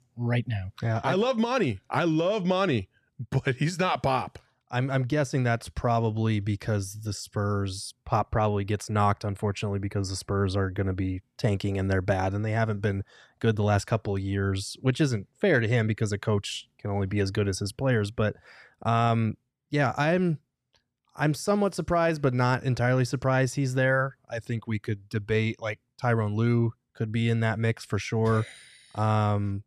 right now. Yeah. I I've, love Monty. I love Monty, but he's not Pop. I'm I'm guessing that's probably because the Spurs, Pop probably gets knocked, unfortunately, because the Spurs are gonna be tanking and they're bad and they haven't been good the last couple of years, which isn't fair to him because a coach can only be as good as his players, but um yeah i'm i'm somewhat surprised but not entirely surprised he's there i think we could debate like tyrone lu could be in that mix for sure um